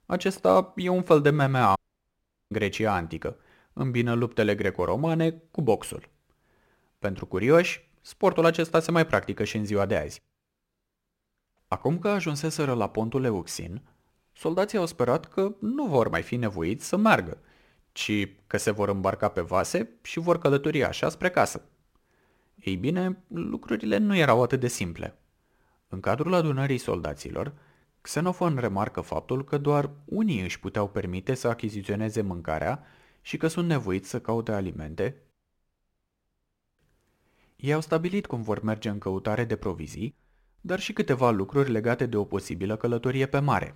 Acesta e un fel de MMA Grecia antică, îmbină luptele greco-romane cu boxul. Pentru curioși, sportul acesta se mai practică și în ziua de azi. Acum că ajunseseră la pontul Leuxin, soldații au sperat că nu vor mai fi nevoiți să meargă, ci că se vor îmbarca pe vase și vor călătoria așa spre casă. Ei bine, lucrurile nu erau atât de simple. În cadrul adunării soldaților, Xenofon remarcă faptul că doar unii își puteau permite să achiziționeze mâncarea și că sunt nevoiți să caute alimente Ei au stabilit cum vor merge în căutare de provizii, dar și câteva lucruri legate de o posibilă călătorie pe mare.